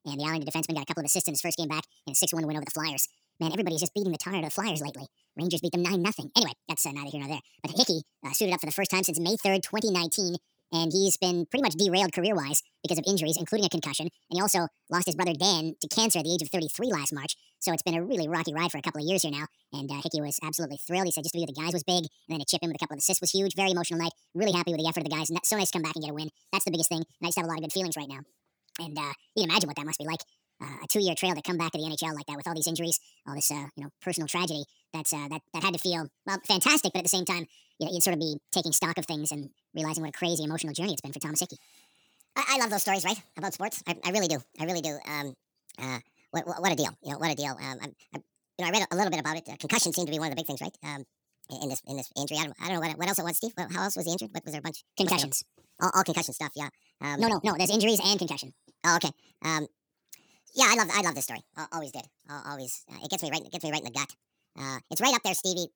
And the Islander defenseman got a couple of assists in his first game back in a six one win over the Flyers. Man, everybody is just beating the tire to the Flyers lately. Rangers beat them nine 0 Anyway, that's uh, neither here nor there. But Hickey uh, suited up for the first time since May third, twenty nineteen, and he's been pretty much derailed career wise because of injuries, including a concussion, and he also lost his brother Dan to cancer at the age of thirty three last March. So it's been a really rocky ride for a couple of years here now, and uh, Hickey was absolutely thrilled. He said just to be with the guys was big, and then to chip in with a couple of assists was huge. Very emotional night. Really happy with the effort of the guys, so nice to come back and get a win. That's the biggest thing, and I just have a lot of good feelings right now. And uh, you can imagine what that must be like—a uh, two-year trail to come back to the NHL like that with all these injuries, all this—you uh, know—personal tragedy. That's uh, that that had to feel well fantastic but at the same time you know you'd sort of be taking stock of things and realizing what a crazy emotional journey it's been for thomas hickey i, I love those stories right about sports i, I really do i really do um, uh, what, what what, a deal you know what a deal um, i'm I, you know i read a, a little bit about it uh, concussion seemed to be one of the big things right um, in this, in this injury, I don't, I don't know what, what else it was, Steve. Well, how else was he injured? What was there a bunch concussions, a, all, all concussion stuff? Yeah, um, no, no, no. There's injuries and concussion. Oh, okay. Um, yeah, I love, I love this story. Always did. Always, uh, it gets me right, it gets me right in the gut. Uh, it's right up there, Stevie,